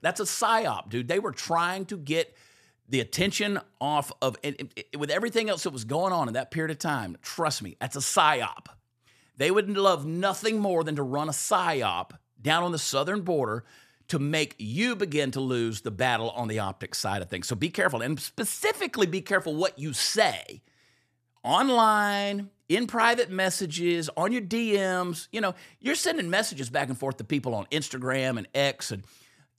That's a psyop, dude. They were trying to get the attention off of, and, and, and with everything else that was going on in that period of time, trust me, that's a psyop. They would love nothing more than to run a psyop down on the southern border to make you begin to lose the battle on the optic side of things. So be careful, and specifically be careful what you say. Online, in private messages, on your DMs, you know, you're sending messages back and forth to people on Instagram and X and